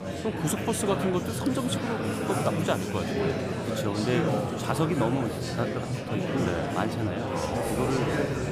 그럼 고속 버스 같은 것도 3점식으로 바꿔도 나쁘지 않을 것 같은데. 그렇죠. 근데 좌석이 너무 이렇게 바닥다닥 붙어 있고 네. 많잖아요. 그래서 아... 그거를